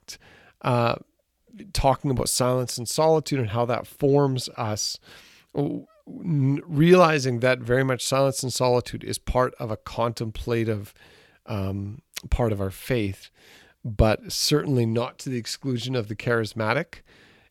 Uh, talking about silence and solitude and how that forms us, realizing that very much silence and solitude is part of a contemplative um, part of our faith, but certainly not to the exclusion of the charismatic,